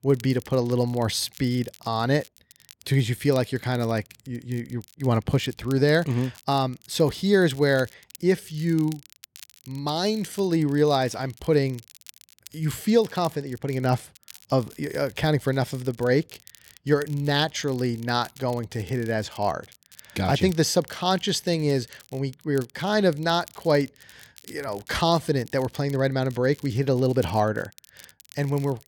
would be to put a little more speed on it because you feel like you're kind of like you, you, you want to push it through there. Mm-hmm. Um, so, here's where if you mindfully realize I'm putting, you feel confident that you're putting enough of accounting for enough of the break, you're naturally not going to hit it as hard. Gotcha. I think the subconscious thing is when we are kind of not quite, you know, confident that we're playing the right amount of break, we hit a little bit harder, and when we're